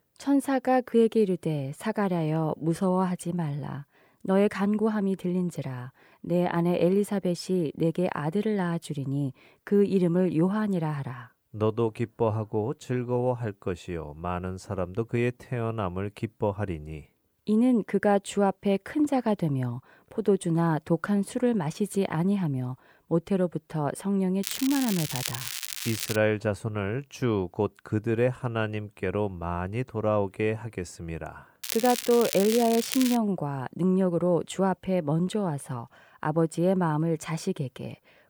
천사가 그에게 이르되 사가랴여 무서워하지 말라 너의 간구함이 들린지라 내 아내 엘리사벳이 내게 아들을 낳아 주리니 그 이름을 요한이라 하라. 너도 기뻐하고 즐거워할 것이요 많은 사람도 그의 태어남을 기뻐하리니. 이는 그가 주 앞에 큰 자가 되며 포도주나 독한 술을 마시지 아니하며 모태로부터 성령의 충만함을 받아. 이스라엘 자손을 주곧 그들의 하나님께로 많이 돌아오게 하겠음이라. 그가 또 엘리야의 심령과 능력으로 주 앞에 먼저 와서 아버지의 마음을 자식에게